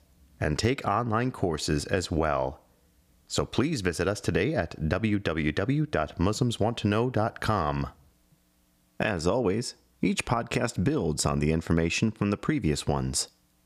and take online courses as well so please visit us today at www.muslimswanttonow.com as always each podcast builds on the information from the previous ones.